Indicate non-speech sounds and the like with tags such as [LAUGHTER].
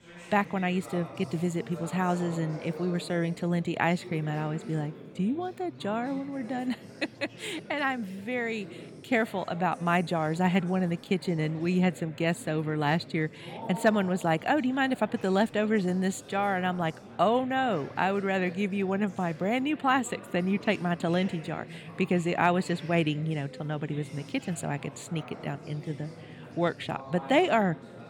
Back when I used to get to visit people's houses, and if we were serving Talenti ice cream, I'd always be like, "Do you want that jar when we're done?" [LAUGHS] and I'm very careful about my jars. I had one in the kitchen, and we had some guests over last year, and someone was like, "Oh, do you mind if I put the leftovers in this jar?" And I'm like, "Oh no, I would rather give you one of my brand new plastics than you take my Talenti jar," because I was just waiting, you know, till nobody was in the kitchen so I could sneak it down into the workshop. But they are.